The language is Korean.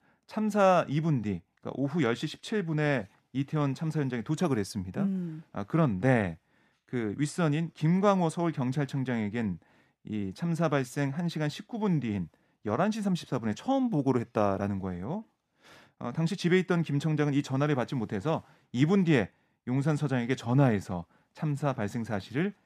참사 (2분) 뒤 그니까 오후 (10시 17분에) 이태원 참사 현장에 도착을 했습니다 음. 아 그런데 그 윗선인 김광호 서울경찰청장에겐 이 참사 발생 (1시간 19분) 뒤인 (11시 34분에) 처음 보고를 했다라는 거예요. 어, 당시 집에 있던 김청장은 이 전화를 받지 못해서 2분 뒤에 용산서장에게 전화해서 참사 발생 사실을